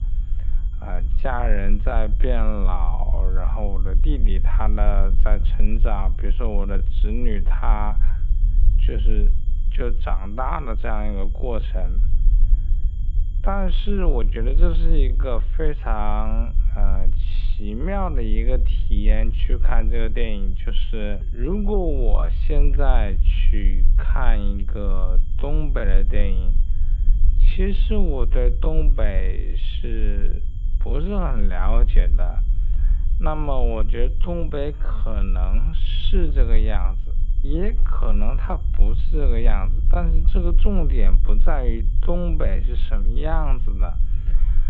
呃家人在变老，然后我的弟弟他的在成长，比如说我的侄女她就是就长大的这样一个过程。但是我觉得这是一个非常呃奇妙的一个体验，去看这个电影。就是如果我现在去看一个东北的电影，其实我对东北是不是很了解的？那么我觉得东北可能是这个样子，也可能它不是这个样子。但是这个重点不在于东北是什么样子的